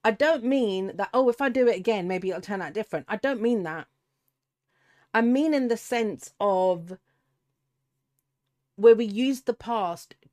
i don't mean that oh if i do it again maybe it'll turn out different i don't mean that i mean in the sense of where we use the past